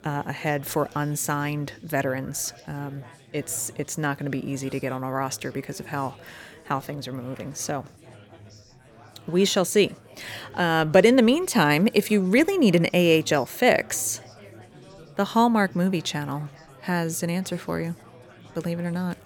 ahead for unsigned veterans. Um, it's it's not going to be easy to get on a roster because of how how things are moving. So we shall see uh, but in the meantime if you really need an ahl fix the hallmark movie channel has an answer for you believe it or not